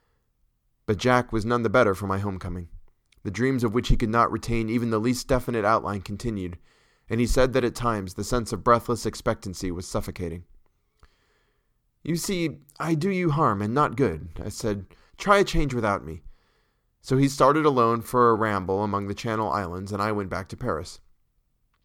But Jack was none the better for my homecoming. The dreams of which he could not retain even the least definite outline continued, and he said that at times the sense of breathless expectancy was suffocating. You see, I do you harm and not good, I said. Try a change without me. So he started alone for a ramble among the Channel Islands, and I went back to Paris.